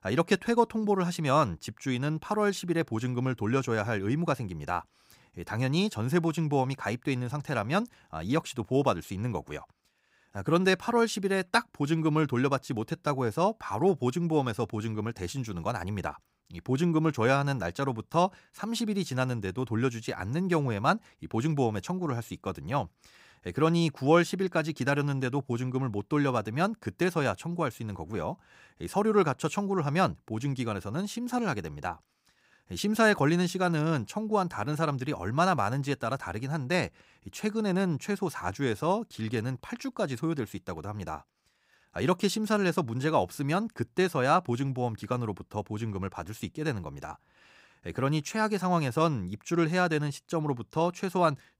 이렇게 퇴거 통보를 하시면 집주인은 8월 10일에 보증금을 돌려줘야 할 의무가 생깁니다. 당연히 전세보증보험이 가입돼 있는 상태라면 이 역시도 보호받을 수 있는 거고요. 그런데 8월 10일에 딱 보증금을 돌려받지 못했다고 해서 바로 보증보험에서 보증금을 대신 주는 건 아닙니다. 보증금을 줘야 하는 날짜로부터 30일이 지났는데도 돌려주지 않는 경우에만 보증보험에 청구를 할수 있거든요. 그러니 9월 10일까지 기다렸는데도 보증금을 못 돌려받으면 그때서야 청구할 수 있는 거고요. 서류를 갖춰 청구를 하면 보증기관에서는 심사를 하게 됩니다. 심사에 걸리는 시간은 청구한 다른 사람들이 얼마나 많은지에 따라 다르긴 한데, 최근에는 최소 4주에서 길게는 8주까지 소요될 수 있다고도 합니다. 이렇게 심사를 해서 문제가 없으면 그때서야 보증보험 기관으로부터 보증금을 받을 수 있게 되는 겁니다. 그러니 최악의 상황에선 입주를 해야 되는 시점으로부터 최소한